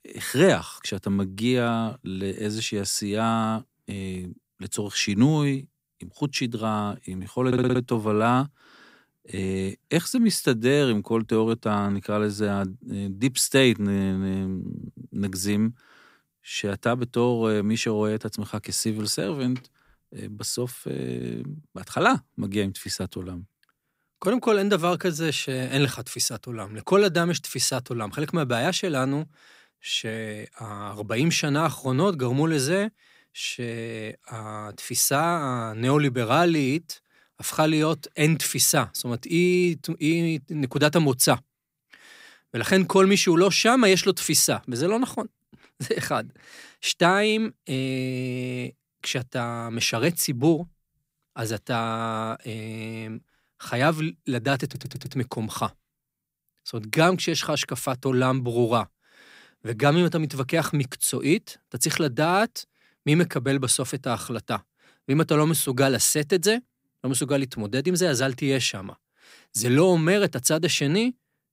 כשאתה מגיע לאיזושהי עשייה לצורך שינוי, עם חוט שדרה, עם יכולת הובלה, איך זה מסתדר עם כל תיאוריות נקרא לזה, ה-deep state, נגזים? שאתה בתור uh, מי שרואה את עצמך כ-Civil Servant, uh, בסוף, uh, בהתחלה, מגיע עם תפיסת עולם. קודם כל, אין דבר כזה שאין לך תפיסת עולם. לכל אדם יש תפיסת עולם. חלק מהבעיה שלנו, שה-40 שנה האחרונות גרמו לזה שהתפיסה הניאו-ליברלית הפכה להיות אין תפיסה. זאת אומרת, היא נקודת המוצא. ולכן כל מי שהוא לא שם, יש לו תפיסה, וזה לא נכון. זה אחד. שתיים, אה, כשאתה משרת ציבור, אז אתה אה, חייב לדעת את מקומך. זאת אומרת, גם כשיש לך השקפת עולם ברורה, וגם אם אתה מתווכח מקצועית, אתה צריך לדעת מי מקבל בסוף את ההחלטה. ואם אתה לא מסוגל לשאת את זה, לא מסוגל להתמודד עם זה, אז אל תהיה שם. זה לא אומר את הצד השני...